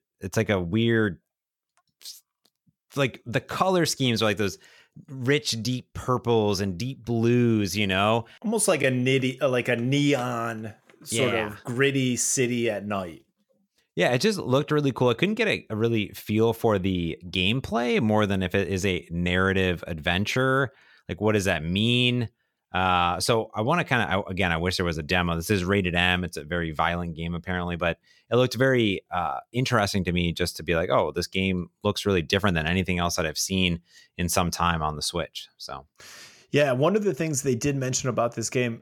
it's like a weird like the color schemes are like those rich deep purples and deep blues, you know almost like a nitty like a neon. Sort yeah. of gritty city at night. Yeah, it just looked really cool. I couldn't get a, a really feel for the gameplay more than if it is a narrative adventure. Like what does that mean? Uh so I want to kind of again, I wish there was a demo. This is rated M. It's a very violent game, apparently, but it looked very uh interesting to me just to be like, oh, this game looks really different than anything else that I've seen in some time on the Switch. So yeah, one of the things they did mention about this game